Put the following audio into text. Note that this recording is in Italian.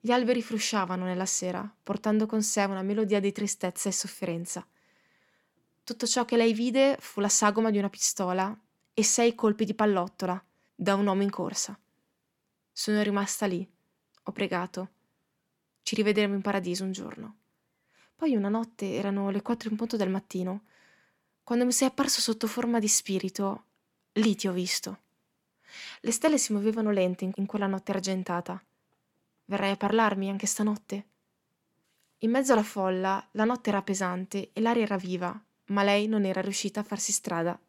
Gli alberi frusciavano nella sera, portando con sé una melodia di tristezza e sofferenza. Tutto ciò che lei vide fu la sagoma di una pistola e sei colpi di pallottola da un uomo in corsa. Sono rimasta lì, ho pregato. Ci rivedremo in paradiso un giorno. Poi una notte erano le quattro in punto del mattino. Quando mi sei apparso sotto forma di spirito, lì ti ho visto. Le stelle si muovevano lente in quella notte argentata. Verrai a parlarmi anche stanotte? In mezzo alla folla, la notte era pesante e l'aria era viva, ma lei non era riuscita a farsi strada